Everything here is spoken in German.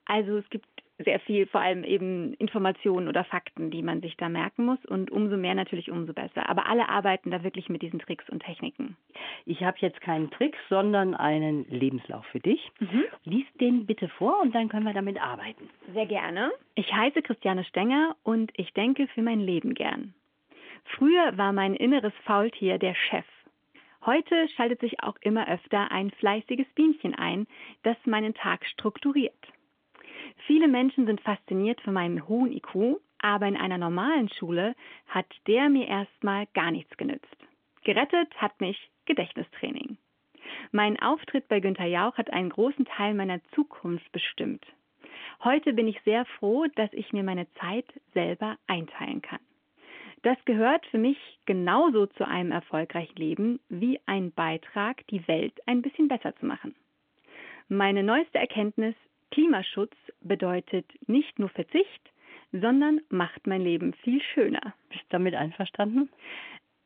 Also es gibt sehr viel, vor allem eben Informationen oder Fakten, die man sich da merken muss. Und umso mehr natürlich, umso besser. Aber alle arbeiten da wirklich mit diesen Tricks und Techniken. Ich habe jetzt keinen Trick, sondern einen Lebenslauf für dich. Mhm. Lies den bitte vor und dann können wir damit arbeiten. Sehr gerne. Ich heiße Christiane Stenger und ich denke für mein Leben gern. Früher war mein inneres Faultier der Chef. Heute schaltet sich auch immer öfter ein fleißiges Bienchen ein, das meinen Tag strukturiert. Viele Menschen sind fasziniert von meinem hohen IQ, aber in einer normalen Schule hat der mir erstmal gar nichts genützt. Gerettet hat mich Gedächtnistraining. Mein Auftritt bei Günter Jauch hat einen großen Teil meiner Zukunft bestimmt. Heute bin ich sehr froh, dass ich mir meine Zeit selber einteilen kann. Das gehört für mich genauso zu einem erfolgreichen Leben wie ein Beitrag, die Welt ein bisschen besser zu machen. Meine neueste Erkenntnis ist, Klimaschutz bedeutet nicht nur Verzicht, sondern macht mein Leben viel schöner. Bist du damit einverstanden?